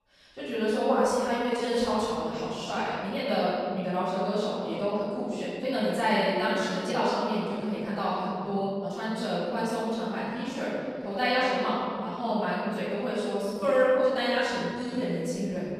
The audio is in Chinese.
，就觉得说哇嘻哈音乐真的超潮的，好帅哦，里面的。女的饶舌歌手也都很酷炫，所以呢，你在当时的街道上面，你就可以看到很多呃穿着宽松长版 T 恤、头戴鸭舌帽，然后满嘴都会说 skr 或是单压成一的年轻人